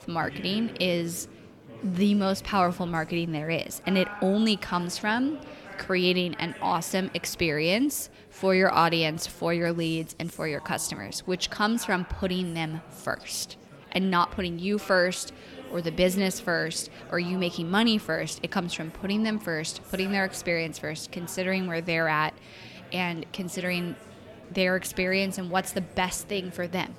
marketing is. The most powerful marketing there is. And it only comes from creating an awesome experience for your audience, for your leads, and for your customers, which comes from putting them first and not putting you first or the business first or you making money first. It comes from putting them first, putting their experience first, considering where they're at and considering their experience and what's the best thing for them